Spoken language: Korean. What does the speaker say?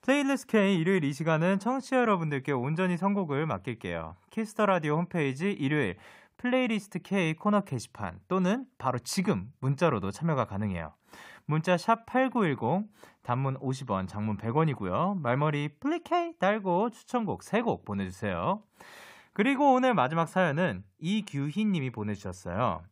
플레이리스트 K 일요일 이 시간은 청취 자 여러분들께 온전히 선곡을 맡길게요. 키스터 라디오 홈페이지 일요일 플레이리스트 K 코너 게시판 또는 바로 지금 문자로도 참여가 가능해요. 문자 샵 8910, 단문 50원, 장문 100원이고요. 말머리 플리케이 달고 추천곡 3곡 보내주세요. 그리고 오늘 마지막 사연은 이규희 님이 보내 주셨어요.